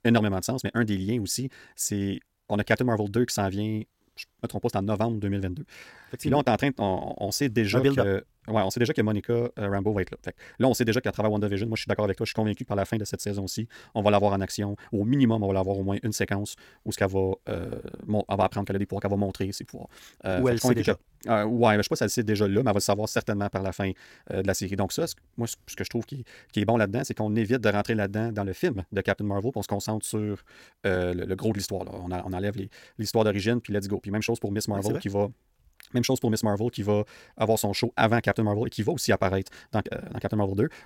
énormément de sens, mais un des liens aussi, c'est on a Captain Marvel 2 qui s'en vient, je ne me trompe pas, c'est en novembre 2022. Effectivement. Puis là, on est en train, de, on, on sait déjà que. Up. Oui, on sait déjà que Monica euh, Rambo va être là. Fait. Là, on sait déjà qu'à travers WandaVision, moi, je suis d'accord avec toi. Je suis convaincu que par la fin de cette saison aussi on va l'avoir en action. Ou au minimum, on va l'avoir au moins une séquence où euh, on va apprendre qu'elle a des pouvoirs, qu'elle va montrer ses pouvoirs. Ouais, je ne sais pas si elle sait déjà là, mais elle va le savoir certainement par la fin euh, de la série. Donc ça, c'est, moi, ce que je trouve qui qui est bon là-dedans, c'est qu'on évite de rentrer là-dedans dans le film de Captain Marvel, puis on se concentre sur euh, le, le gros de l'histoire. Là. On, a, on enlève les, l'histoire d'origine, puis let's go. Puis Même chose pour Miss Marvel, oui, qui va... Même chose pour Miss Marvel, qui va avoir son show avant Captain Marvel, et qui va aussi apparaître dans, euh, dans Captain Marvel 2.